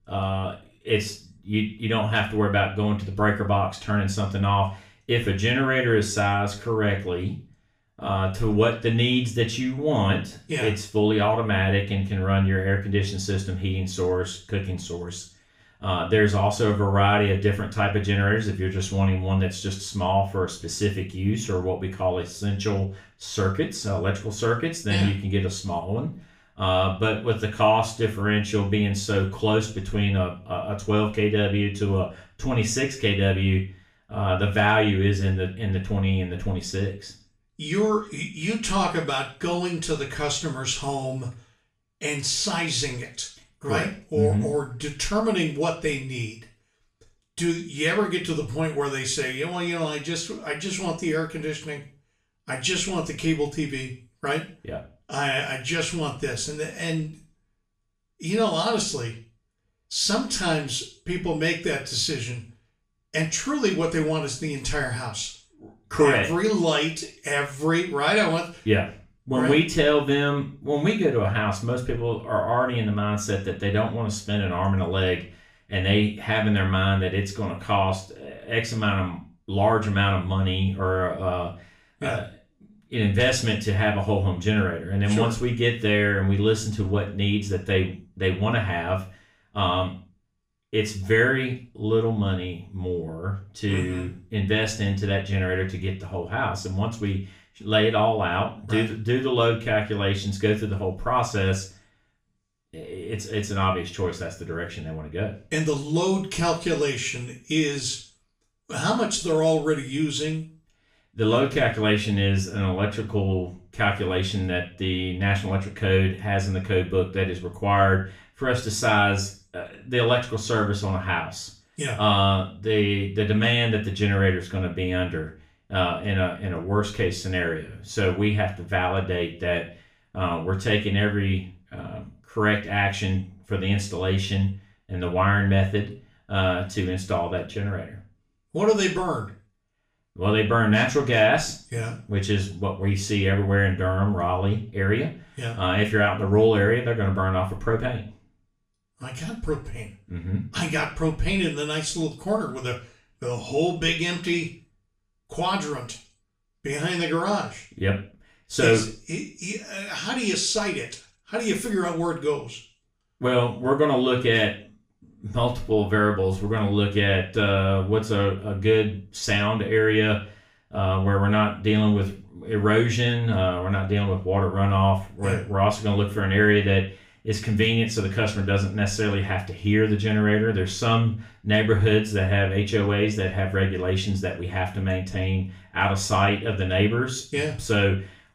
it's, you, you don't have to worry about going to the breaker box, turning something off. If a generator is sized correctly... Uh, to what the needs that you want, yeah. it's fully automatic and can run your air conditioning system, heating source, cooking source. Uh, there's also a variety of different type of generators. If you're just wanting one that's just small for a specific use or what we call essential circuits, uh, electrical circuits, then yeah. you can get a small one. Uh, but with the cost differential being so close between a 12 kW to a 26 kW, uh, the value is in the in the 20 and the 26 you you talk about going to the customer's home, and sizing it right, right. Or, mm-hmm. or determining what they need. Do you ever get to the point where they say, "Yeah, well, you know, I just I just want the air conditioning, I just want the cable TV, right? Yeah, I I just want this." And the, and you know, honestly, sometimes people make that decision, and truly, what they want is the entire house. Correct. Every light, every right. I want. Yeah. When right? we tell them, when we go to a house, most people are already in the mindset that they don't want to spend an arm and a leg, and they have in their mind that it's going to cost x amount of large amount of money or uh, yeah. uh an investment to have a whole home generator. And then sure. once we get there and we listen to what needs that they they want to have. um it's very little money more to mm-hmm. invest into that generator to get the whole house. And once we lay it all out, right. do, the, do the load calculations, go through the whole process, it's, it's an obvious choice. That's the direction they want to go. And the load calculation is how much they're already using. The load calculation is an electrical calculation that the National Electric Code has in the code book that is required for us to size. The electrical service on a house, yeah. Uh, the the demand that the generator is going to be under uh, in a in a worst case scenario. So we have to validate that uh, we're taking every um, correct action for the installation and the wiring method uh, to install that generator. What do they burn? Well, they burn natural gas, yeah. which is what we see everywhere in Durham Raleigh area. Yeah. Uh, if you're out in the rural area, they're going to burn off a of propane. I got propane. Mm-hmm. I got propane in the nice little corner with a, with a whole big empty quadrant behind the garage. Yep. So, it, it, how do you cite it? How do you figure out where it goes? Well, we're going to look at multiple variables. We're going to look at uh, what's a, a good sound area uh, where we're not dealing with erosion, uh, we're not dealing with water runoff. We're, uh, we're also going to look for an area that is convenient so the customer doesn't necessarily have to hear the generator. There's some neighborhoods that have HOAs that have regulations that we have to maintain out of sight of the neighbors. Yeah. So